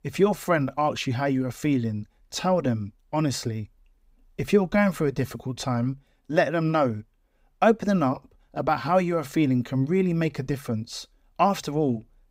If your friend asks you how you are feeling, tell them honestly. If you're going through a difficult time, let them know. Open them up. About how you are feeling can really make a difference. After all,